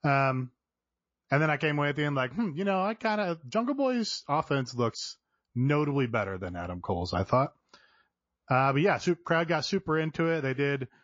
Um, and then I came away at the end like, hmm, you know, I kind of Jungle Boy's offense looks notably better than Adam Cole's. I thought. Uh, but yeah, super crowd got super into it. They did